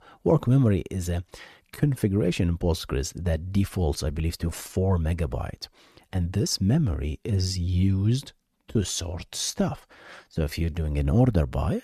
work memory is a configuration in postgres that defaults, i believe, to 4 megabytes. And this memory is used to sort stuff. So if you're doing an order by,